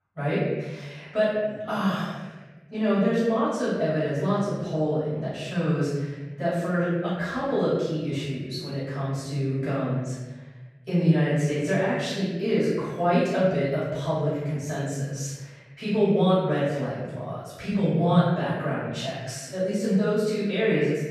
right? But mm-hmm. uh, you know, there's lots of evidence, lots of polling that shows. That for a couple of key issues when it comes to guns in the United States, there actually is quite a bit of public consensus. People want red flag laws, people want background checks. At least in those two areas, it's,